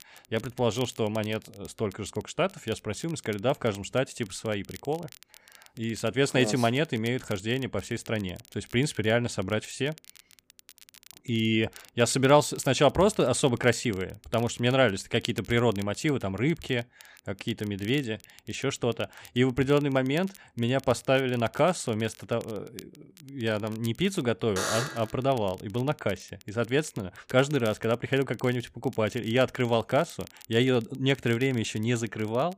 Я предположил, что монет столько же, сколько Штатов. Я спросил, мне сказали, да, в каждом Штате типа свои приколы. И, соответственно, Крас. эти монеты имеют хождение по всей стране. То есть, в принципе, реально собрать все... И я собирался сначала просто особо красивые, потому что мне нравились какие-то природные мотивы, там рыбки, какие-то медведи, еще что-то. И в определенный момент меня поставили на кассу вместо того... я там не пиццу готовил, а продавал и был на кассе. И соответственно каждый раз, когда приходил какой-нибудь покупатель, я открывал кассу, я ее некоторое время еще не закрывал,